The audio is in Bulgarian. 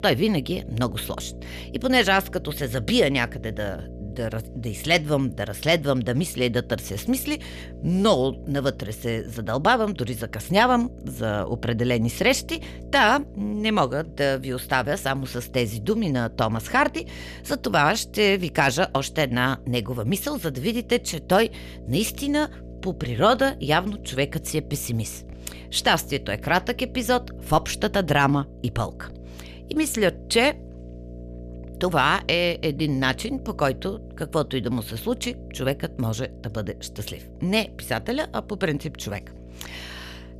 Той винаги е много сложен. И понеже аз като се забия някъде да, да, да изследвам, да разследвам, да мисля и да търся смисли, много навътре се задълбавам, дори закъснявам за определени срещи, та не мога да ви оставя само с тези думи на Томас Харди. За това ще ви кажа още една негова мисъл, за да видите, че той наистина по природа явно човекът си е песимист. Щастието е кратък епизод в общата драма и пълка. И мисля, че това е един начин, по който каквото и да му се случи, човекът може да бъде щастлив. Не писателя, а по принцип човек.